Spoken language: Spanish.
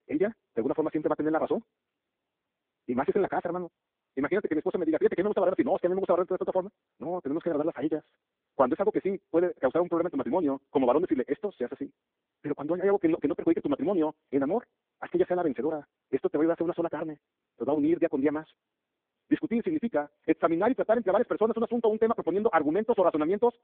ella, de alguna forma, siempre va a tener la razón. Y más si es en la casa, hermano. Imagínate que mi esposa me diga, fíjate que a mí me gusta barrer así. No, es que a mí me gusta barrer de esta otra forma. No, tenemos que agradarlas a ellas. Cuando es algo que sí puede causar un problema en tu matrimonio, como varón decirle, esto se hace así. Pero cuando hay algo que no, que no perjudique tu matrimonio, en amor, haz que ella sea la vencedora. Esto te va a ayudar a ser una sola carne. Nos va a unir día con día más. Discutir significa examinar y tratar entre varias personas un asunto o un tema proponiendo argumentos o razonamientos